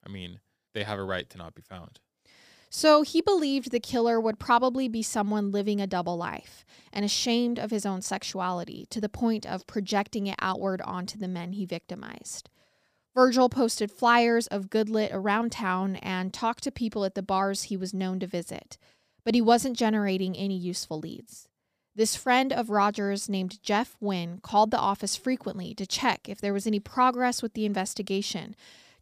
I mean, they have a right to not be found. So he believed the killer would probably be someone living a double life and ashamed of his own sexuality to the point of projecting it outward onto the men he victimized. Virgil posted flyers of goodlit around town and talked to people at the bars he was known to visit, but he wasn't generating any useful leads. This friend of Rogers named Jeff Wynn called the office frequently to check if there was any progress with the investigation